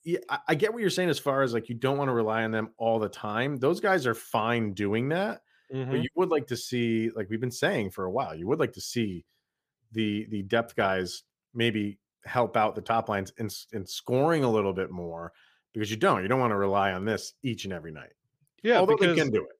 I, I get what you're saying as far as like you don't want to rely on them all the time. Those guys are fine doing that, mm-hmm. but you would like to see like we've been saying for a while, you would like to see the the depth guys maybe help out the top lines in, in scoring a little bit more because you don't, you don't want to rely on this each and every night. Yeah. Because, they can do it,